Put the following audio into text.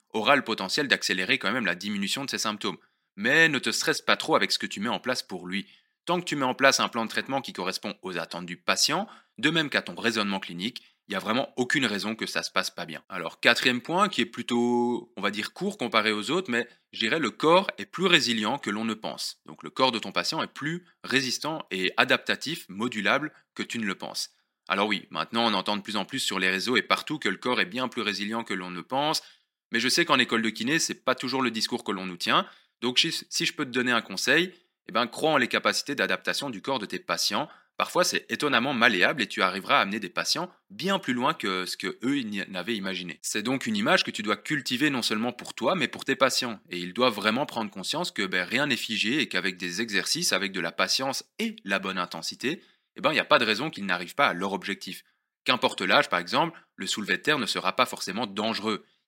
aura le potentiel d'accélérer quand même la diminution de ses symptômes. Mais ne te stresse pas trop avec ce que tu mets en place pour lui. Tant que tu mets en place un plan de traitement qui correspond aux attentes du patient, de même qu'à ton raisonnement clinique, il n'y a vraiment aucune raison que ça ne se passe pas bien. Alors quatrième point qui est plutôt, on va dire court comparé aux autres, mais je dirais le corps est plus résilient que l'on ne pense. Donc le corps de ton patient est plus résistant et adaptatif, modulable que tu ne le penses. Alors oui, maintenant on entend de plus en plus sur les réseaux et partout que le corps est bien plus résilient que l'on ne pense, mais je sais qu'en école de kiné, c'est pas toujours le discours que l'on nous tient. Donc si je peux te donner un conseil, eh ben crois en les capacités d'adaptation du corps de tes patients. Parfois, c'est étonnamment malléable et tu arriveras à amener des patients bien plus loin que ce que eux n'avaient imaginé. C'est donc une image que tu dois cultiver non seulement pour toi, mais pour tes patients. Et ils doivent vraiment prendre conscience que ben, rien n'est figé et qu'avec des exercices, avec de la patience et la bonne intensité, il eh n'y ben, a pas de raison qu'ils n'arrivent pas à leur objectif. Qu'importe l'âge, par exemple, le soulevé de terre ne sera pas forcément dangereux.